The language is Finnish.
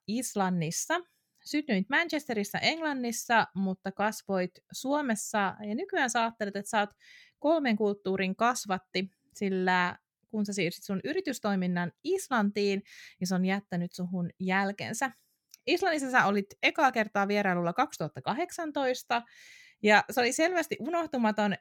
Islannissa. Sytyit Manchesterissa Englannissa, mutta kasvoit Suomessa. Ja nykyään sä ajattelet, että sä kolmen kulttuurin kasvatti, sillä kun sä siirsit sun yritystoiminnan Islantiin, niin se on jättänyt suhun jälkensä. Islannissa sä olit ekaa kertaa vierailulla 2018, ja se oli selvästi unohtumaton